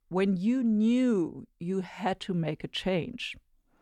when you knew you had to make a change.